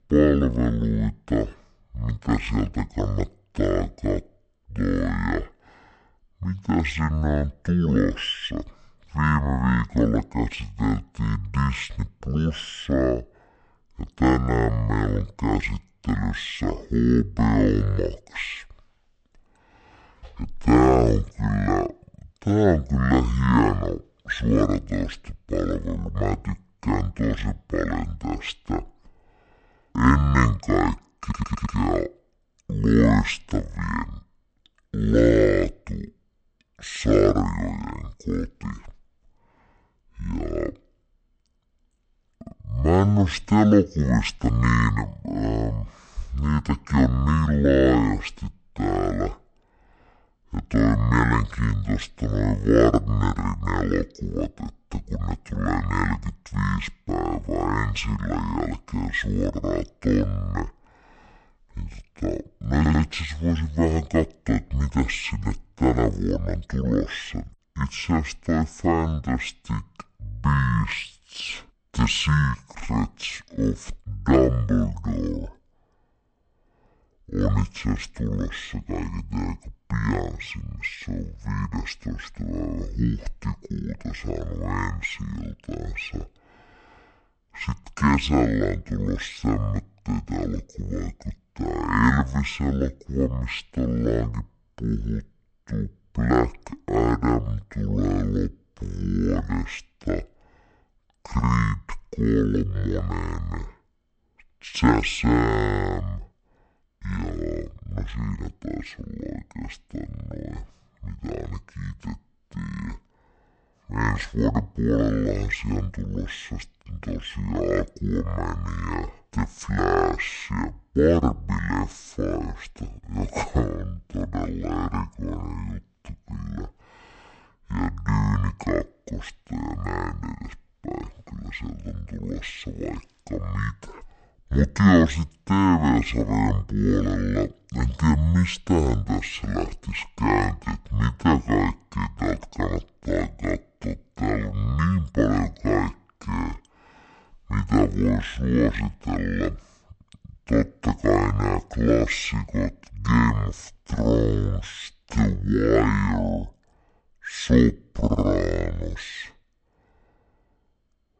mitä sieltä kannattaa katsoa mitä sinne on tulossa? Viime viikolla käsiteltiin Disney Plusaa ja tänään meillä on käsittelyssä HBO Max. Ja tämä on kyllä, tämä on kyllä hieno suoratoistopalvelu. Mä tykkään tosi paljon tästä ennen kaikkea loistavien laatusarjojen koti. Ja mä en ole sitä elokuvista niin, äh, niitäkin on niin laajasti täällä. Ja toi on mielenkiintoista noin Warnerin elokuvat, että kun ne tulee 45 päivää ensillä jälkeen suoraan tonne. Niin tota, no itse asiassa voisin vähän katsoa, että mitä sinne tänä vuonna on tulossa. Itse asiassa toi Fantastic Beasts The Secrets of Dumbledore on itse asiassa tulossa kaikille aika pian sinne. Se on 15. Päivä, huhtikuuta saanut ensi sitten Sit kesällä on tulossa semmoitteita elokuvaa, tää Elvis-elokuva, mistä ollaankin puhuttu. Black Adam tulee loppuvuodesta, Creed 3, Shazam ja no siinä tais olla oikeastaan noi, mitä ainakin itettiin ensi vuoden puolellahan siellä on tulossa sitten tosiaan Aquamania, The Flash ja barbie leffa joka on todella erikoinen juttu kyllä. Ja Dyni ja näin edespäin. Kyllä sieltä on tulossa vaikka mitä. Mutta joo, sitten TV-sarjan puolella. En tiedä, mistähän tässä lähtisi käynti, Et mitä kaikkea täältä kannattaa katsoa. Täällä on niin paljon kaikkea, mitä voi suositella. Totta kai nämä klassikot Game of Thrones, The Wire, Sopranos.